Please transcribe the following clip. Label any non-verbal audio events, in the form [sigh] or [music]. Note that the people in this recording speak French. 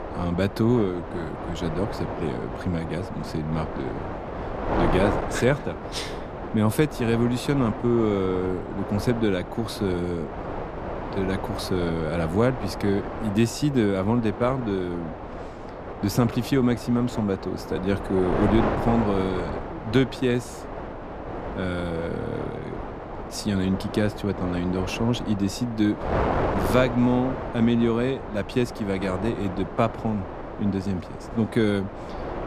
un bateau euh, que, que j'adore, qui s'appelait euh, Prima Gaz. Bon, c'est une marque de, de gaz, certes, [laughs] mais en fait, il révolutionne un peu euh, le concept de la course. Euh, de la course à la voile, puisque il décide avant le départ de, de simplifier au maximum son bateau. C'est-à-dire qu'au lieu de prendre deux pièces, euh, s'il y en a une qui casse, tu vois, tu en as une de rechange, il décide de vaguement améliorer la pièce qu'il va garder et de pas prendre une deuxième pièce. Donc,